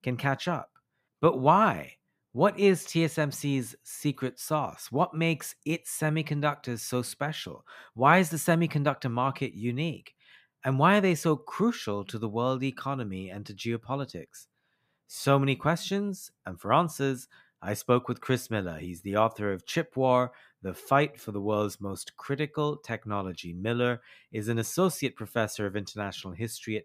can catch up. But why? What is TSMC's secret sauce? What makes its semiconductors so special? Why is the semiconductor market unique? And why are they so crucial to the world economy and to geopolitics? So many questions, and for answers, I spoke with Chris Miller. He's the author of Chip War: The Fight for the World's Most Critical Technology. Miller is an associate professor of international history at